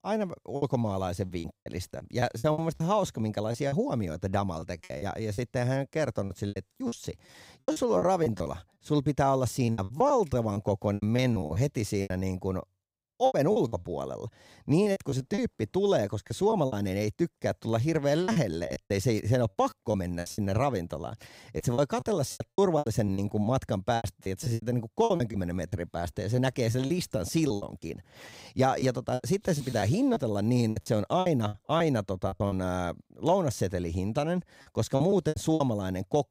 aina ulkomaalaisen vinkkelistä. Ja se on mun mielestä hauska, minkälaisia huomioita Damal tekee. Ja, ja, sitten hän on kertonut sille, että Jussi, jos sulla on ravintola, sulla pitää olla siinä valtavan kokoinen menu heti siinä niin kuin oven ulkopuolella, niin että kun se tyyppi tulee, koska suomalainen ei tykkää tulla hirveän lähelle, ettei se, se ei ole pakko mennä sinne ravintolaan, että se voi katella sieltä turvallisen niin kuin matkan päästä, että se siitä niin kuin 30 metriä päästä, ja se näkee sen listan silloinkin. Ja, ja tota, sitten se pitää hinnoitella niin, että se on aina, aina tota, lounassetelihintainen, koska muuten suomalainen